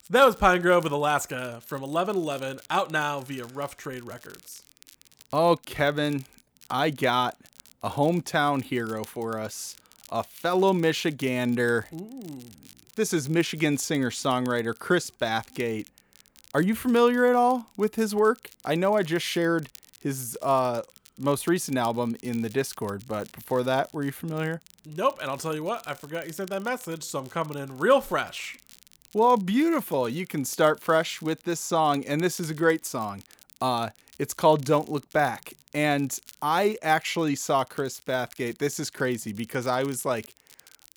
So that was Pine Grove with Alaska from 1111 out now via Rough Trade Records. Oh, Kevin, I got a hometown hero for us a fellow michigander Ooh. this is michigan singer-songwriter chris bathgate are you familiar at all with his work i know i just shared his uh, most recent album in the discord but before that were you familiar nope and i'll tell you what i forgot you sent that message so i'm coming in real fresh well beautiful you can start fresh with this song and this is a great song uh, it's called don't look back and I actually saw Chris Bathgate. This is crazy because I was like,